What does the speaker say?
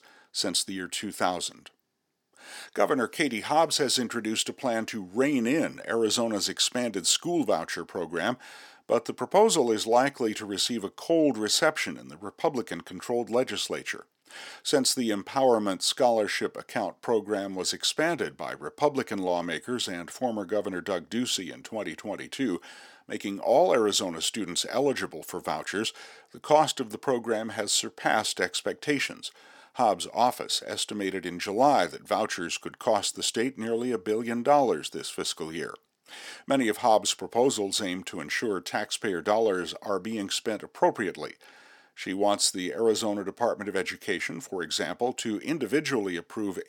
Since the year 2000. Governor Katie Hobbs has introduced a plan to rein in Arizona's expanded school voucher program, but the proposal is likely to receive a cold reception in the Republican controlled legislature. Since the Empowerment Scholarship Account program was expanded by Republican lawmakers and former Governor Doug Ducey in 2022, making all Arizona students eligible for vouchers, the cost of the program has surpassed expectations. Hobbs' office estimated in July that vouchers could cost the state nearly a billion dollars this fiscal year. Many of Hobbs' proposals aim to ensure taxpayer dollars are being spent appropriately. She wants the Arizona Department of Education, for example, to individually approve